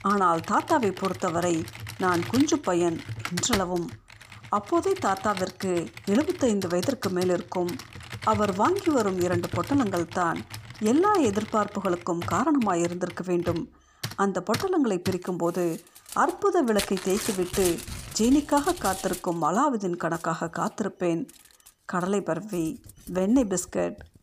ஆனால் தாத்தாவை பொறுத்தவரை நான் குஞ்சு பையன் என்றளவும் அப்போதே தாத்தாவிற்கு எழுபத்தைந்து வயதிற்கு மேல் இருக்கும் அவர் வாங்கி வரும் இரண்டு பொட்டலங்கள் தான் எல்லா எதிர்பார்ப்புகளுக்கும் காரணமாக இருந்திருக்க வேண்டும் அந்த பொட்டலங்களை பிரிக்கும்போது அற்புத விளக்கை தேய்த்துவிட்டு ஜீனிக்காக காத்திருக்கும் அலாவுதீன் கணக்காக காத்திருப்பேன் கடலை பருவி வெண்ணெய் பிஸ்கட்